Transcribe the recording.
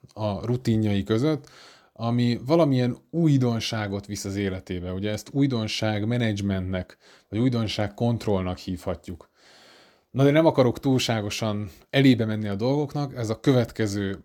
a rutinjai között, ami valamilyen újdonságot visz az életébe. Ugye ezt újdonság menedzsmentnek, vagy újdonság kontrollnak hívhatjuk. Na, de nem akarok túlságosan elébe menni a dolgoknak, ez a következő